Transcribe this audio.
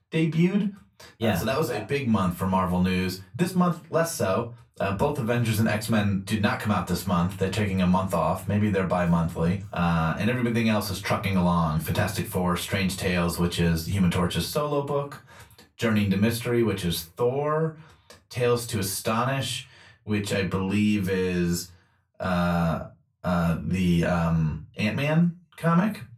debuted. Yeah, uh, so that was yeah. a big month for Marvel news. This month, less so. Uh, both Avengers and X Men did not come out this month. They're taking a month off. Maybe they're bi monthly, uh, and everything else is trucking along. Fantastic Four, Strange Tales, which is Human Torch's solo book, Journey into Mystery, which is Thor, Tales to Astonish, which I believe is uh, uh, the um, Ant Man comic.